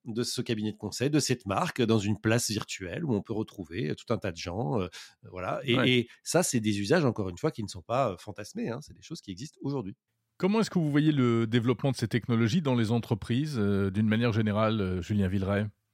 de ce cabinet de conseil, de cette marque, dans une place virtuelle où on peut retrouver tout un tas de gens, euh, voilà. Et, ouais. et ça, c'est des usages, encore une fois, qui ne sont pas fantasmés, hein. c'est des choses qui existent aujourd'hui. Comment est-ce que vous voyez le développement de ces technologies dans les entreprises, euh, d'une manière générale, Julien Villeray?